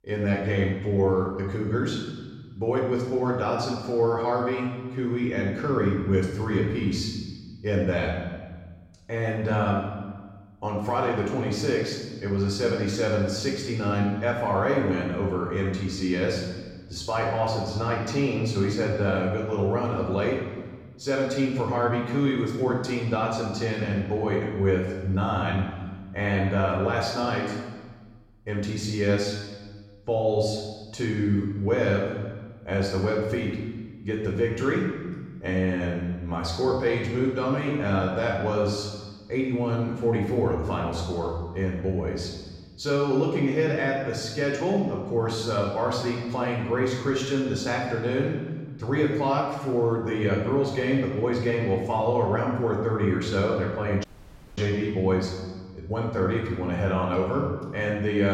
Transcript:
in that game for the Cougars. Boyd with four, Dotson four, Harvey, Cooey, and Curry with three apiece in that. And um, on Friday the 26th, it was a 77-69 FRA win over MTCS, despite Hawson's 19. So he's had a good little run of late. 17 for Harvey, Cooey with 14, Dotson 10, and Boyd with nine and uh, last night mtcs falls to webb as the web feet get the victory and my score page moved on me uh, that was 81-44 the final score in boys so looking ahead at the schedule of course uh, varsity playing grace christian this afternoon 3 o'clock for the uh, girls game the boys game will follow around 4.30 or so and they're playing jv boys at 1.30 if you want to head on over, and the